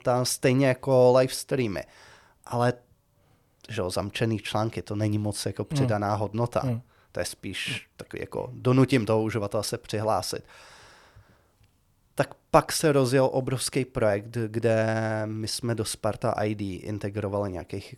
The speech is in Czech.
tam stejně jako live streamy. Ale, že jo, zamčený články to není moc jako přidaná hodnota. To je spíš tak jako donutím toho uživatele se přihlásit tak pak se rozjel obrovský projekt, kde my jsme do Sparta ID integrovali nějakých